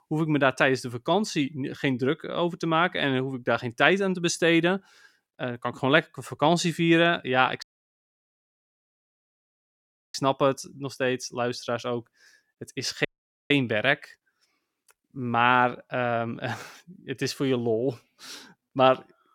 hoef ik me daar tijdens de vakantie geen druk over te maken. En hoef ik daar geen tijd aan te besteden. Dan uh, kan ik gewoon lekker een vakantie vieren. Ja, ik snap het nog steeds. Luisteraars ook. Het is geen werk. Maar um, het is voor je lol. Maar